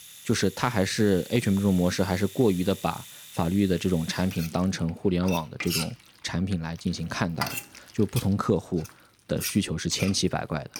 就是他还是 HM 这种模式，还是过于的把法律的这种产品当成互联网的这种产品来进行看待了。就不同客户的需求是千奇百怪的